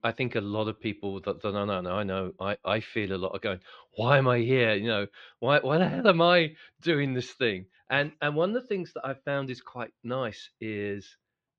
I think a lot of people that no no no, I know I, I feel a lot of going, why am I here? You know, why why the hell am I doing this thing? And and one of the things that I have found is quite nice is